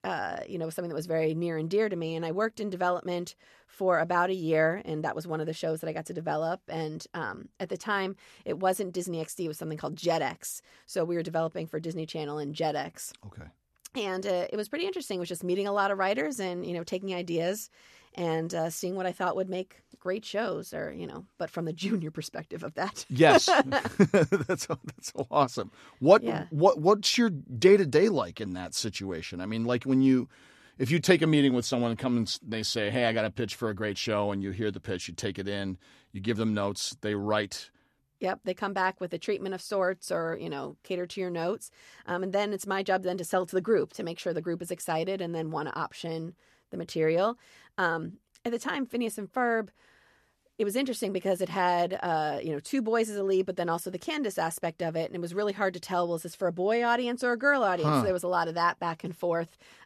uh, you know was something that was very near and dear to me. And I worked in development for about a year, and that was one of the shows that I got to develop. And um, at the time, it wasn't Disney XD; it was something called Jetix. So we were developing for Disney Channel and Jetix. Okay. And uh, it was pretty interesting. It Was just meeting a lot of writers and you know taking ideas and uh, seeing what i thought would make great shows or you know but from the junior perspective of that yes that's so that's awesome what yeah. what what's your day-to-day like in that situation i mean like when you if you take a meeting with someone and come and they say hey i got a pitch for a great show and you hear the pitch you take it in you give them notes they write yep they come back with a treatment of sorts or you know cater to your notes um, and then it's my job then to sell it to the group to make sure the group is excited and then want to option the material um, at the time, Phineas and Ferb, it was interesting because it had uh, you know two boys as a lead, but then also the Candace aspect of it, and it was really hard to tell: was well, this for a boy audience or a girl audience? Huh. So there was a lot of that back and forth.